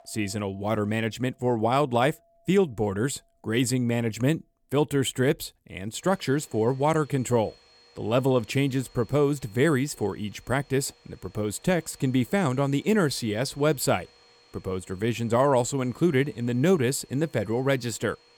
seasonal water management for wildlife, field borders, grazing management, filter strips, and structures for water control. The level of changes proposed varies for each practice, and the proposed text can be found on the NRCS website. Proposed revisions are also included in the notice in the Federal Register.